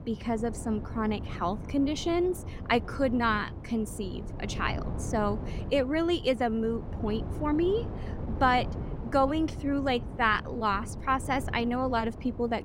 because of some chronic health conditions, I could not conceive a child. So it really is a moot point for me. But going through like that loss process, I know a lot of people that